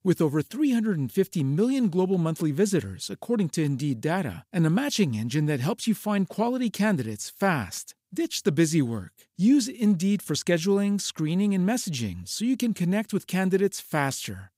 with over 350 million global monthly visitors, according to Indeed data, and a matching engine that helps you find quality candidates fast. Ditch the busy work. Use Indeed for scheduling, screening, and messaging so you can connect with candidates faster.